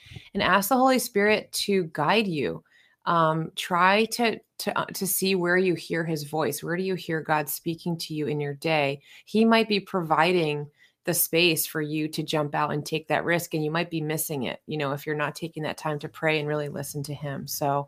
and ask the holy spirit to guide you um try to to uh, to see where you hear his voice where do you hear god speaking to you in your day he might be providing the space for you to jump out and take that risk and you might be missing it you know if you're not taking that time to pray and really listen to him so